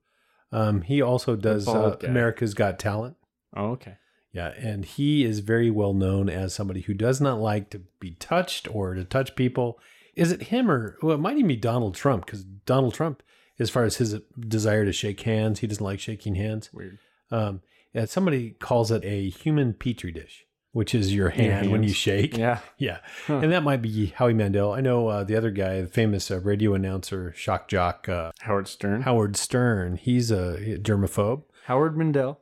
um, he also does uh, america's got talent Oh, okay yeah and he is very well known as somebody who does not like to be touched or to touch people is it him or, well, it might even be Donald Trump, because Donald Trump, as far as his desire to shake hands, he doesn't like shaking hands. Weird. Um, yeah, somebody calls it a human petri dish, which is your hand yeah, when you shake. Yeah. Yeah. Huh. And that might be Howie Mandel. I know uh, the other guy, the famous uh, radio announcer, shock jock. Uh, Howard Stern. Howard Stern. He's a germaphobe. Howard Mandel.